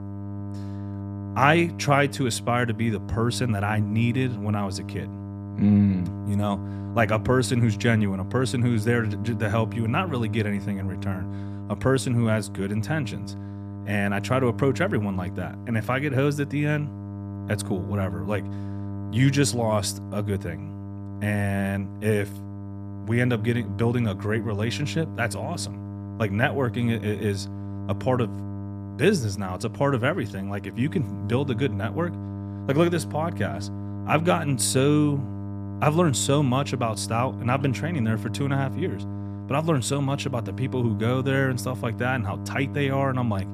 I tried to aspire to be the person that I needed when I was a kid. Mm. You know? like a person who's genuine, a person who's there to, to help you and not really get anything in return. A person who has good intentions. And I try to approach everyone like that. And if I get hosed at the end, that's cool, whatever. Like you just lost a good thing. And if we end up getting building a great relationship, that's awesome. Like networking is a part of business now. It's a part of everything. Like if you can build a good network. Like look at this podcast. I've gotten so I've learned so much about Stout, and I've been training there for two and a half years. But I've learned so much about the people who go there and stuff like that, and how tight they are. And I'm like,